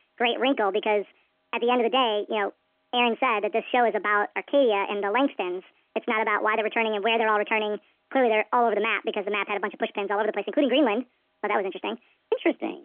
great wrinkle because at the end of the day you know aaron said that this show is about arcadia and the langstons it's not about why they're returning and where they're all returning clearly they're all over the map because the map had a bunch of push pins all over the place including greenland I thought that was interesting interesting